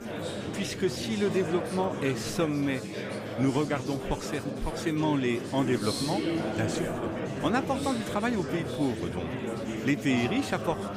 puisque si le développement est sommet, nous regardons forcè- forcément les en développement d'un surplomb. En apportant du travail aux pays pauvres, donc, les pays riches